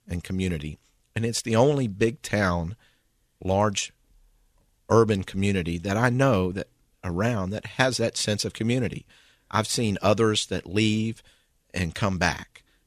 and community and it's the only big town, large Urban community that I know that around that has that sense of community. I've seen others that leave and come back